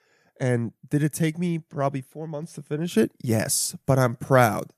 And did it take me probably four months to finish it? Yes, but I'm proud.